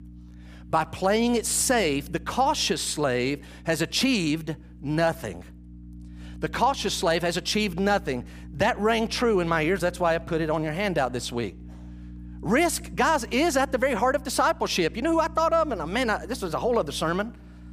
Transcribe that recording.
By playing it safe, the cautious slave has achieved nothing the cautious slave has achieved nothing that rang true in my ears that's why i put it on your handout this week risk guys is at the very heart of discipleship you know who i thought of and i, man, I this was a whole other sermon This